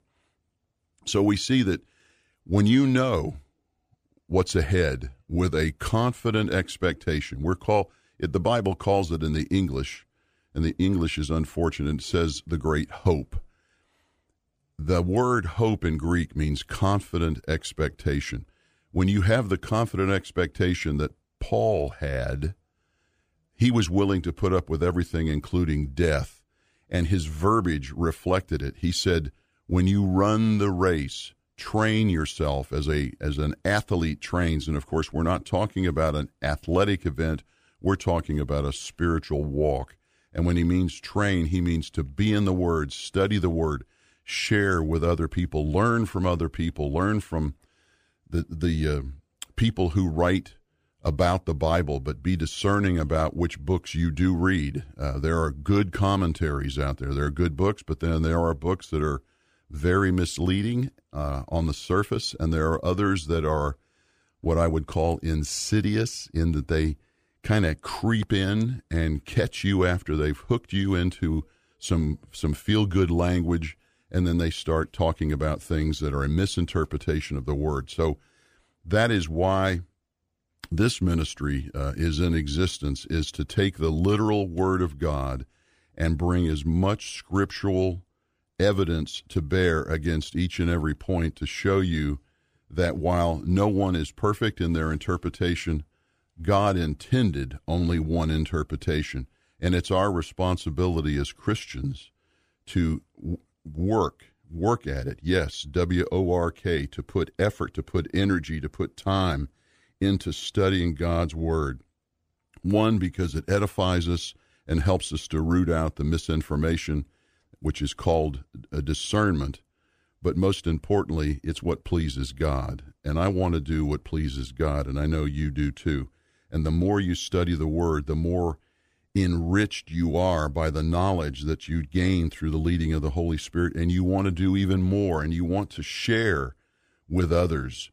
so we see that when you know what's ahead with a confident expectation we're called it the bible calls it in the english and the english is unfortunate it says the great hope the word hope in greek means confident expectation when you have the confident expectation that paul had he was willing to put up with everything including death and his verbiage reflected it he said when you run the race train yourself as a as an athlete trains and of course we're not talking about an athletic event we're talking about a spiritual walk and when he means train he means to be in the word study the word share with other people learn from other people learn from the the uh, people who write about the bible but be discerning about which books you do read uh, there are good commentaries out there there are good books but then there are books that are very misleading uh, on the surface and there are others that are what i would call insidious in that they kind of creep in and catch you after they've hooked you into some some feel good language and then they start talking about things that are a misinterpretation of the word so that is why this ministry uh, is in existence is to take the literal word of god and bring as much scriptural Evidence to bear against each and every point to show you that while no one is perfect in their interpretation, God intended only one interpretation. And it's our responsibility as Christians to work, work at it. Yes, W O R K, to put effort, to put energy, to put time into studying God's Word. One, because it edifies us and helps us to root out the misinformation. Which is called a discernment, but most importantly, it's what pleases God. And I want to do what pleases God, and I know you do too. And the more you study the Word, the more enriched you are by the knowledge that you gain through the leading of the Holy Spirit, and you want to do even more, and you want to share with others